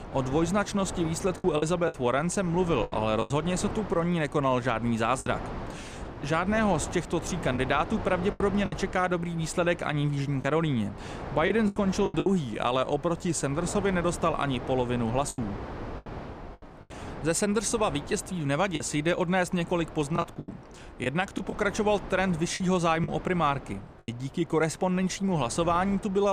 O dvojznačnosti výsledku Elizabeth Warren se mluvil, ale rozhodně se tu pro ní nekonal žádný zázrak. Žádného z těchto tří kandidátů pravděpodobně nečeká dobrý výsledek ani v Jižní Karolíně. Biden skončil druhý, ale oproti Sandersovi nedostal ani polovinu hlasů. Ze Sandersova vítězství v Nevadě si jde odnést několik poznatků. Jednak tu pokračoval trend vyššího zájmu o primárky. Díky korespondenčnímu hlasování tu byla